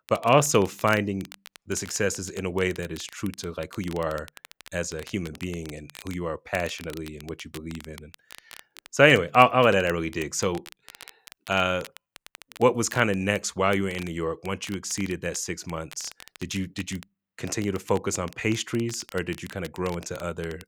but also finding the successes in a way that is true to like who you are as a human being and who you are passionately and what you believe in. And so, anyway, all, all of that I really dig. So, uh, what was kind of next while you were in New York? Once you exceeded that six months, did you did you continue to focus on pastries, or did you kind of grow into other